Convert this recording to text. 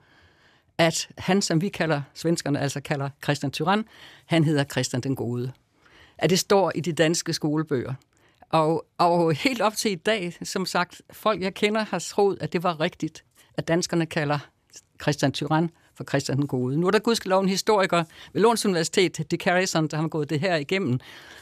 at han som vi kalder svenskerne, altså kalder Christian Tyrann, han hedder Christian den Gode at det står i de danske skolebøger. Og, og helt op til i dag, som sagt, folk jeg kender har troet, at det var rigtigt, at danskerne kalder Christian Tyrann for Christian den Gode. Nu er der en historiker ved Lunds Universitet, de Carrierson, der har gået det her igennem,